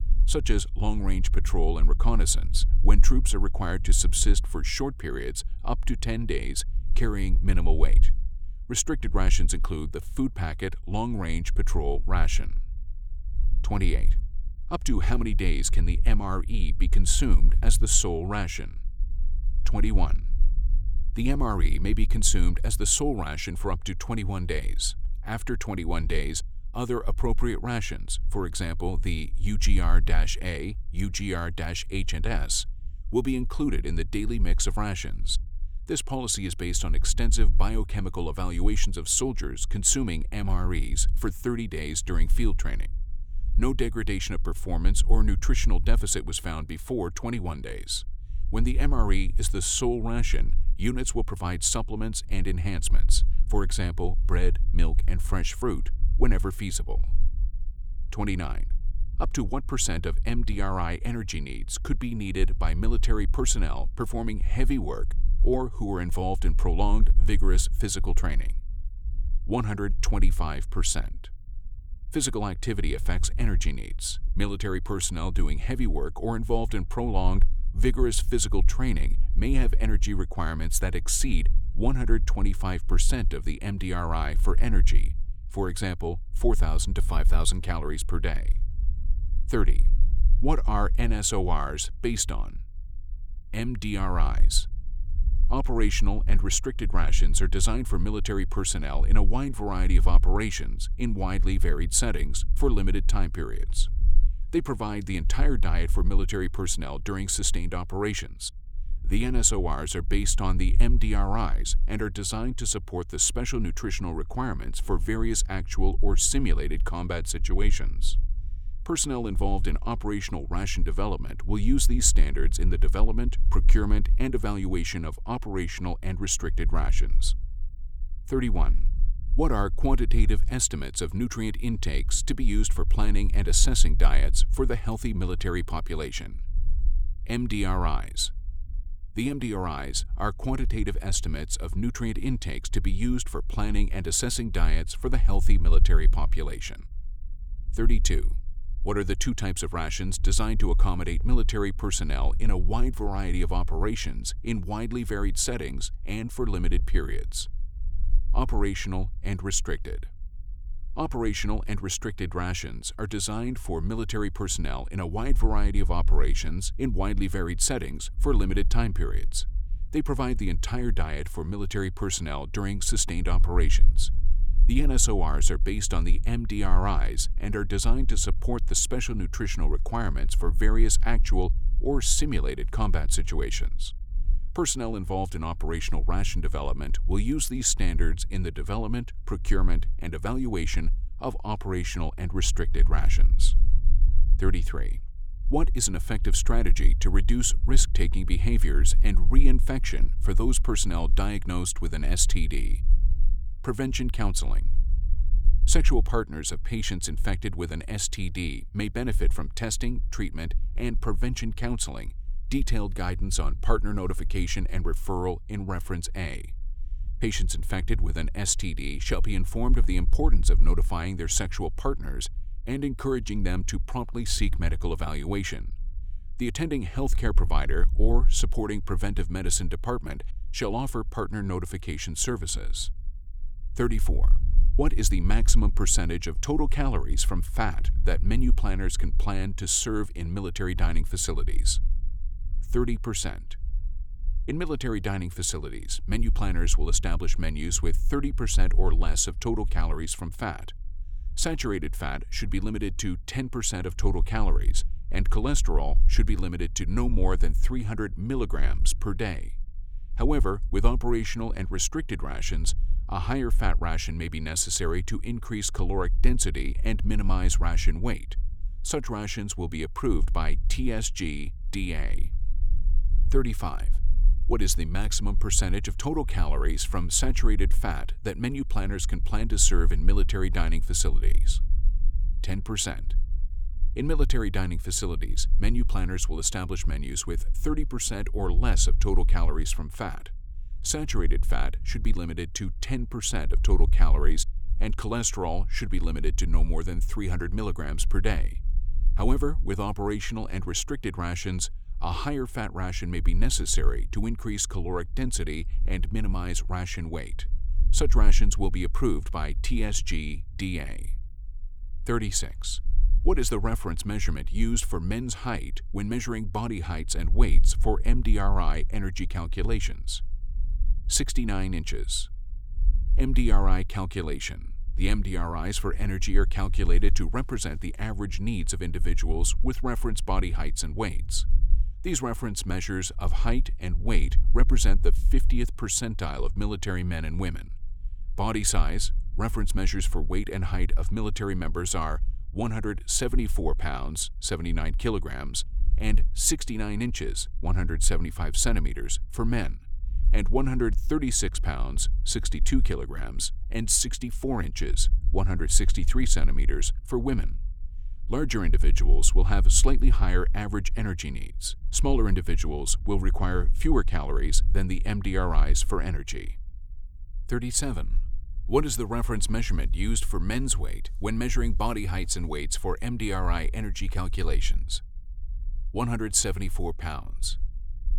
Such as long range patrol and reconnaissance, when troops are required to subsist for short periods up to 10 days carrying minimal weight. Restricted rations include the food packet long range patrol ration. 28. Up to how many days can the MRE be consumed as the sole ration? 21. The MRE may be consumed as the sole ration for up to 21 days. After 21 days, other appropriate rations, for example, the UGR A, UGR H, and S, will be included in the daily mix of rations. This policy is based on extensive biochemical evaluations of soldiers consuming MREs for 30 days during field training. No degradation of performance or nutritional deficit was found before 21 days. When the MRE is the sole ration, units will provide supplements and enhancements, for example, bread, milk, and fresh fruit. Whenever feasible. 29. Up to what percent of MDRI energy needs could be needed by military personnel performing heavy work or who are involved in prolonged, vigorous physical training? 125%. Physical activity affects energy needs. Military personnel doing heavy work or involved in prolonged, vigorous physical training may have energy requirements that exceed 125 percent of the MDRI for energy. For example, 4,000 to 5,000 calories per day. 30. What are NSORs based on? MDRIs. Operational and restricted rations are designed for military personnel in a wide variety of operations in widely varied settings for limited time periods. They provide the entire diet for military personnel during sustained operations. The NSORs are based on the MDRIs and are designed to support the special nutritional requirements for various actual or simulated combat situations. Personnel involved in operational ration development will use these standards in the development, procurement, and evaluation of operational and restricted rations. 31. What are quantitative estimates of nutrient intakes to be used for planning and assessing diets for the healthy military population? MDRIs. The MDRIs are quantitative estimates of nutrient intakes to be used for planning and assessing diets for the healthy military population. 32. What are the two types of rations designed to accommodate military personnel in a wide variety of operations in widely varied settings and for limited periods? Operational and restricted. Operational and restricted rations are designed for military personnel in a wide variety of operations in widely varied settings for limited time periods. They provide the entire diet for military personnel during sustained operations. The NSORs are based on the MDRIs and are designed to support the special nutritional requirements for various actual or simulated combat situations. Personnel involved in operational ration development will use these standards in the development, procurement, and evaluation of operational and restricted rations. 33. What is an effective strategy to reduce risk taking behaviors and reinfection for those personnel diagnosed with an STD? Prevention Counseling Sexual partners of patients infected with an STD may benefit from testing, treatment, and prevention counseling. Detailed guidance on partner notification and referral in reference A. Patients infected with an STD shall be informed of the importance of notifying their sexual partners and encouraging them to promptly seek medical evaluation. The attending health care provider or supporting preventive medicine department shall offer partner notification services. 34. What is the maximum percentage of total calories from fat that menu planners can plan to serve in military dining facilities? In military dining facilities, menu planners will establish menus with 30% or less of total calories from fat. Saturated fat should be limited to 10% of total calories, and cholesterol should be limited to no more than 300 milligrams per day. However, with operational and restricted rations, a higher fat ration may be necessary to increase caloric density and minimize ration weight. Such rations will be approved by TSG DA. Thirty-five. What is the maximum percentage of total calories from saturated fat that menu planners can plan to serve in military dining facilities? Ten percent. In military dining facilities, menu planners will establish menus with thirty percent or less of total calories from fat. Saturated fat should be limited to ten percent of total calories, and cholesterol should be limited to no more than three hundred milligrams per day. However, with operational and restricted rations. A higher fat ration may be necessary to increase caloric density and minimize ration weight. Such rations will be approved by TSG DA. 36. What is the reference measurement used for men's height when measuring body heights and weights for MDRI energy calculations? 69 inches. MDRI calculation The MDRIs for energy are calculated to represent the average needs of individuals with reference body heights and weights. These reference measures of height and weight represent the 50th percentile of military men and women. Body size, reference measures for weight and height of military members are 174 pounds, 79 kilograms, and 69 inches, 175 centimeters for men, and 136 pounds, 62 kilograms, and 64 inches, 163 centimeters for women. Larger individuals will have slightly higher average energy needs. Smaller individuals will require fewer calories than the MDRIs for energy. 37. What is the reference measurement used for men's weight when measuring body heights and weights for MDRI energy calculations? 174 pounds.